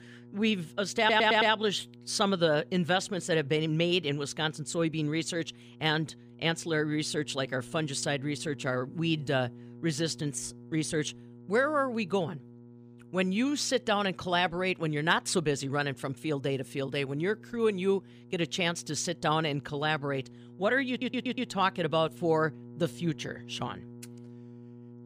we've established some of the investments that have been made in Wisconsin soybean research and ancillary research, like our fungicide research, our weed uh, resistance research. Where are we going? When you sit down and collaborate, when you're not so busy running from field day to field day, when your crew and you get a chance to sit down and collaborate, what are you talking about for the future, Sean?